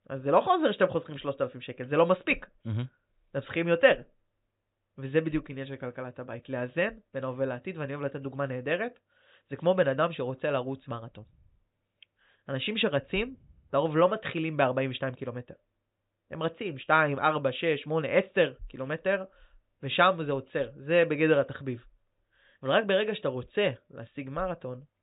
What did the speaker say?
אז זה לא חוזר שאתם חוסכים 3,000 שקל, זה לא מספיק. Mm-hmm. אתם צריכים יותר. וזה בדיוק עניין של כלכלת הבית, לאזן בין זה כמו בן אדם שרוצה לרוץ מרתון. אנשים שרצים, לרוב לא מתחילים ב-42 קילומטר. הם רצים, 2, 4, 6, 8, 10 קילומטר, ושם זה עוצר, זה בגדר התחביב. אבל רק ברגע שאתה רוצה להשיג מרתון,